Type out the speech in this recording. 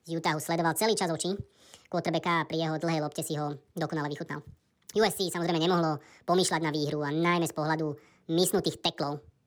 z Utahu sledoval celý čas oči, Kúotrbeká pri jeho dlhej lopte si ho dokonale vychutnal. USC samozrejme nemohlo pomýšľať na výhru a najmä z pohľadu mysnutých teklov,